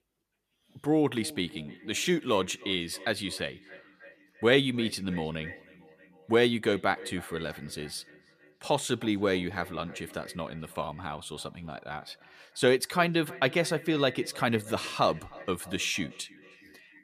broadly speaking the shoot lodge is as you say where you meet in the morning where you go back to for elevenses possibly where you have lunch if that's not in the farmhouse or something like that so it's kind of i guess i feel like it's kind of the hub of the shoot